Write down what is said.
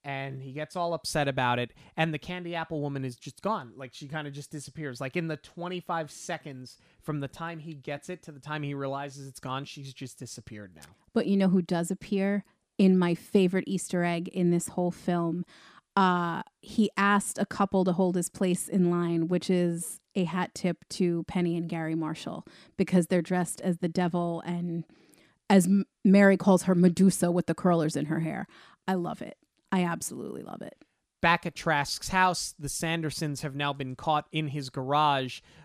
and he gets all upset about it. And the candy apple woman is just gone. Like she kind of just disappears. Like in the 25 seconds from the time he gets it to the time he realizes it's gone, she's just disappeared now. But you know who does appear in my favorite Easter egg in this whole film? Uh, he asked a couple to hold his place in line, which is a hat tip to Penny and Gary Marshall because they're dressed as the devil and as Mary calls her, Medusa with the curlers in her hair. I love it i absolutely love it. back at trask's house the sandersons have now been caught in his garage